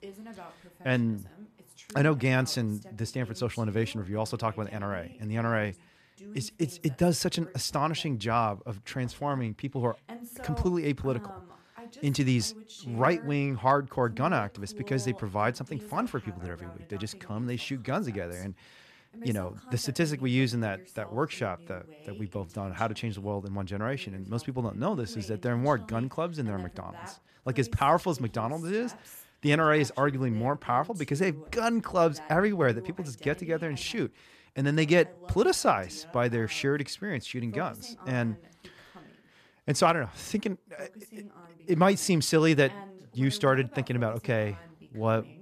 And I know Gantz and the Stanford Social Innovation Review also talk about the NRA and the NRA, is, it's, it does such an astonishing job of transforming people who are completely apolitical into these right-wing hardcore gun activists because they provide something fun for people to every week. They just come, they shoot guns together, and you know the statistic we use in that that workshop that that we both done, how to change the world in one generation. And most people don't know this is that there are more gun clubs than there are McDonald's. Like as powerful as McDonald's is, the NRA is arguably more powerful because they have gun clubs everywhere that people just get together and shoot, and then they get politicized by their shared experience shooting guns, and and so I don't know thinking. It, it might seem silly that you started thinking about okay what